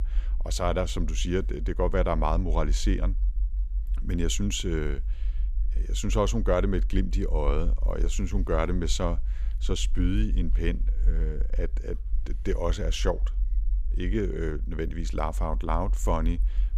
Og så er der, som du siger, det, det kan godt være, der er meget moraliserende, men jeg synes, øh, jeg synes også, hun gør det med et glimt i øjet, og jeg synes, hun gør det med så, så i en pen, øh, at, at det også er sjovt. Ikke øh, nødvendigvis laugh out loud funny,